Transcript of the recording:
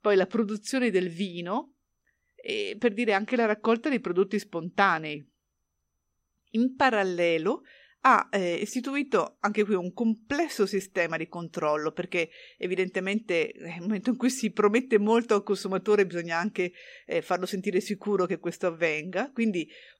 poi la produzione del vino e per dire anche la raccolta dei prodotti spontanei. In parallelo... Ha istituito anche qui un complesso sistema di controllo, perché evidentemente nel momento in cui si promette molto al consumatore bisogna anche farlo sentire sicuro che questo avvenga. Quindi,